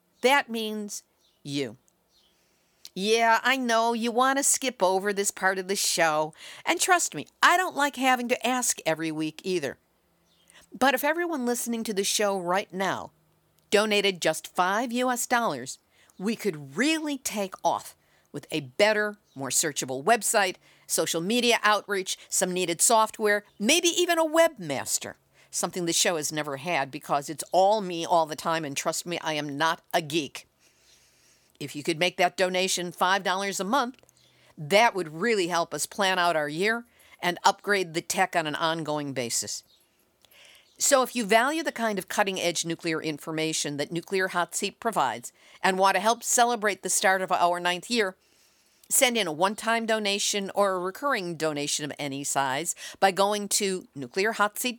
That means you. Yeah, I know you want to skip over this part of the show. And trust me, I don't like having to ask every week either. But if everyone listening to the show right now donated just five US dollars, we could really take off with a better, more searchable website. Social media outreach, some needed software, maybe even a webmaster, something the show has never had because it's all me all the time, and trust me, I am not a geek. If you could make that donation $5 a month, that would really help us plan out our year and upgrade the tech on an ongoing basis. So if you value the kind of cutting edge nuclear information that Nuclear Hot Seat provides and want to help celebrate the start of our ninth year, Send in a one time donation or a recurring donation of any size by going to